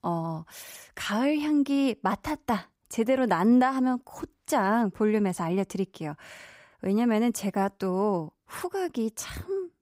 어 가을 향기 맡았다 제대로 난다 하면 곧장 볼륨에서 알려드릴게요. 왜냐면은 제가 또 후각이 참